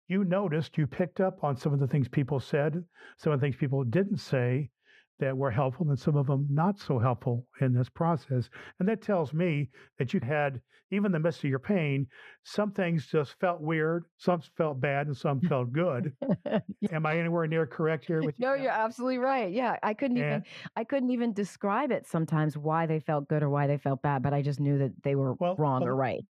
you noticed, you picked up on some of the things people said, some of the things people didn't say. That were helpful and some of them not so helpful in this process. And that tells me that you had, even in the midst of your pain, some things just felt weird, some felt bad, and some felt good. Am I anywhere near correct here? With you? No, yeah. you're absolutely right. Yeah. I couldn't and, even, I couldn't even describe it sometimes why they felt good or why they felt bad, but I just knew that they were well, wrong well, or right.